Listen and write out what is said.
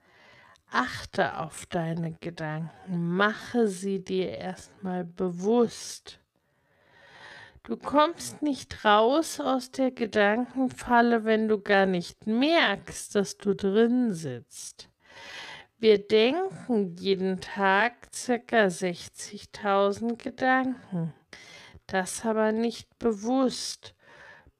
achte auf deine Gedanken, mache sie dir erstmal bewusst. Du kommst nicht raus aus der Gedankenfalle, wenn du gar nicht merkst, dass du drin sitzt. Wir denken jeden Tag ca. 60.000 Gedanken, das aber nicht bewusst.